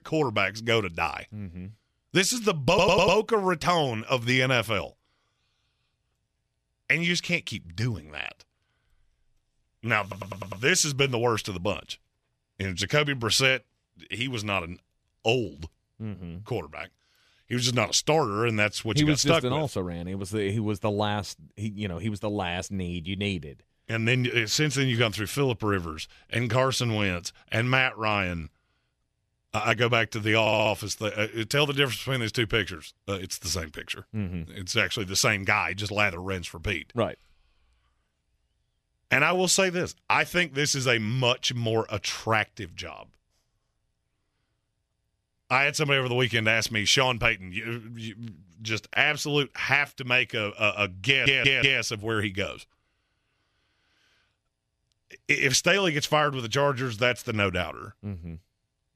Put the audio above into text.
quarterbacks go to die. Mm-hmm. This is the Boca Raton of the NFL, and you just can't keep doing that. Now, this has been the worst of the bunch. And Jacoby Brissett, he was not an old mm-hmm. quarterback he was just not a starter and that's what you he got was stuck just an with. also ran he was the, he was the last he, you know, he was the last need you needed and then since then you've gone through philip rivers and carson wentz and matt ryan i go back to the office tell the difference between these two pictures uh, it's the same picture mm-hmm. it's actually the same guy just lather rents for pete right and i will say this i think this is a much more attractive job I had somebody over the weekend ask me, Sean Payton, you, you just absolute have to make a, a, a guess of where he goes. If Staley gets fired with the Chargers, that's the no doubter.